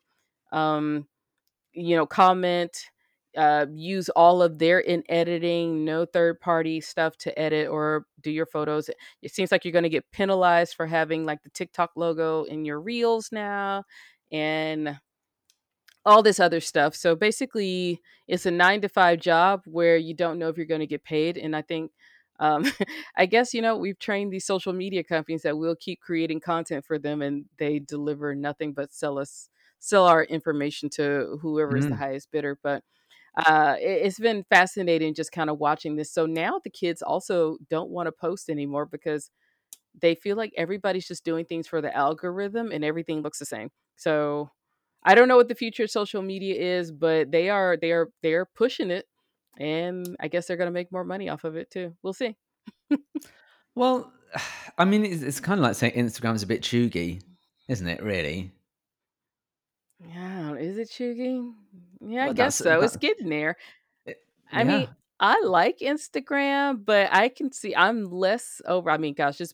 um, you know, comment, uh, use all of their in editing, no third party stuff to edit or do your photos. It seems like you're going to get penalized for having like the TikTok logo in your reels now and all this other stuff. So basically, it's a nine to five job where you don't know if you're going to get paid. And I think. Um I guess you know we've trained these social media companies that we'll keep creating content for them and they deliver nothing but sell us sell our information to whoever mm-hmm. is the highest bidder but uh, it, it's been fascinating just kind of watching this so now the kids also don't want to post anymore because they feel like everybody's just doing things for the algorithm and everything looks the same so I don't know what the future of social media is but they are they're they're pushing it and I guess they're going to make more money off of it too. We'll see. well, I mean, it's, it's kind of like saying Instagram is a bit chewy, isn't it? Really? Yeah, is it chewy? Yeah, well, I guess so. That, it's getting there. It, I yeah. mean, I like Instagram, but I can see I'm less over. I mean, gosh, it just